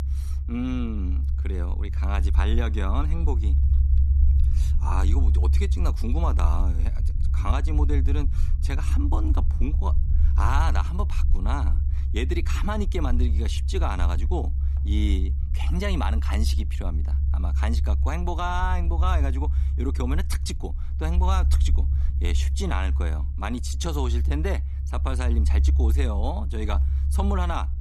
음 그래요. 우리 강아지 반려견 행복이. 아 이거 어떻게 찍나 궁금하다. 강아지 모델들은 제가 한번가본 거. 것... 아, 나한번 봤구나. 얘들이 가만있게 만들기가 쉽지가 않아가지고, 이, 굉장히 많은 간식이 필요합니다. 아마 간식 갖고 행복아, 행복아 해가지고, 이렇게 오면은 탁 찍고, 또 행복아, 탁 찍고. 예, 쉽지는 않을 거예요. 많이 지쳐서 오실 텐데, 4841님 잘 찍고 오세요. 저희가 선물 하나